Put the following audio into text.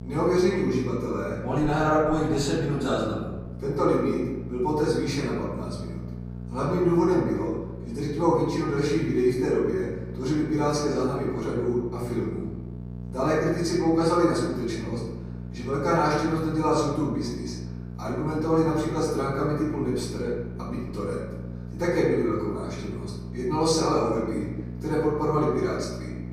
Neověření uživatelé mohli nahrávat pouhých 10 minut záznamu. Tento limit byl poté zvýšen na 15 minut. Hlavním důvodem bylo, že drtivou většinu dalších videí v té době tvořili pirátské záznamy pořadů a filmů. Dále kritici poukazali na skutečnost, že velká náštěvnost nedělá z YouTube business. Argumentovali například stránkami typu Napster a BitTorrent. Ty také měly velkou náštěvnost. Jednalo se ale o weby, které podporovali piráctví.